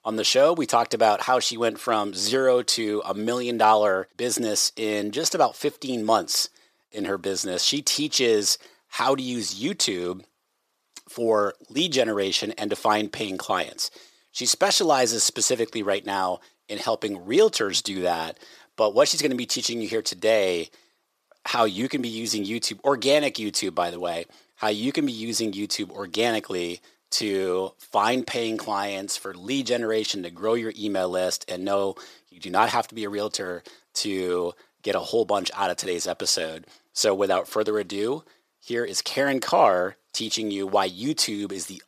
On the show, we talked about how she went from zero to a million dollar business in just about 15 months in her business. She teaches how to use YouTube for lead generation and to find paying clients. She specializes specifically right now in helping realtors do that. But what she's gonna be teaching you here today, how you can be using YouTube, organic YouTube, by the way, how you can be using YouTube organically. To find paying clients for lead generation to grow your email list. And no, you do not have to be a realtor to get a whole bunch out of today's episode. So, without further ado, here is Karen Carr teaching you why YouTube is the